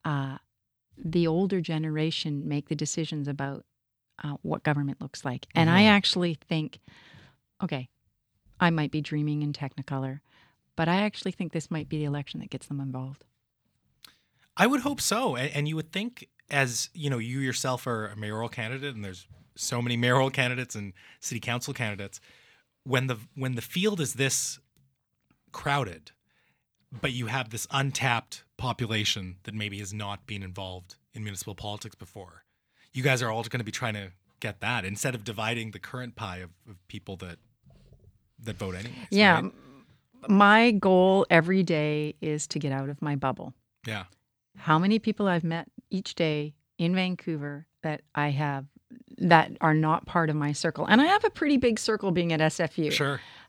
the older generation make the decisions about uh, what government looks like, and mm-hmm. I actually think okay, I might be dreaming in Technicolor, but I actually think this might be the election that gets them involved. I would hope so. And you would think, as you know, you yourself are a mayoral candidate, and there's so many mayoral candidates and city council candidates. When the when the field is this crowded, but you have this untapped population that maybe has not been involved in municipal politics before, you guys are all gonna be trying to get that instead of dividing the current pie of, of people that that vote anyway. Yeah. Right? My goal every day is to get out of my bubble. Yeah. How many people I've met each day in Vancouver that I have that are not part of my circle and i have a pretty big circle being at sfu sure